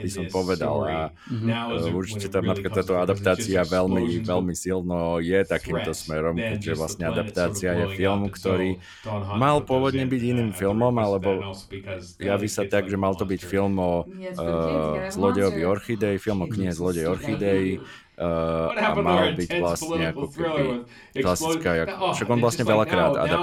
by som povedal. A mm-hmm. určite tam napríklad táto adaptácia veľmi, veľmi silno je takýmto smerom, keďže vlastne adaptácia je film, ktorý Mal pôvodne byť iným filmom, alebo javí sa tak, že mal to byť film o uh, zlodejovi orchidei, film o knihe mm-hmm. zlodej orchidei uh, a mal byť vlastne ako keby klasická, jak, však on vlastne veľakrát